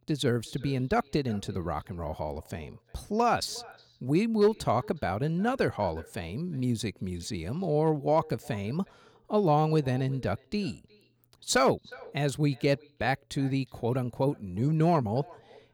deserves to be inducted into the Rock and Roll Hall of Fame. Plus, we will talk about another Hall of Fame, Music Museum, or Walk of Fame, along with an inductee. So, as we get back to the quote unquote new normal,